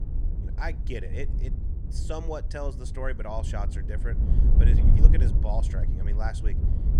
you know, I get it. It it somewhat tells the story but all shots are different but if you look at his ball striking I mean last week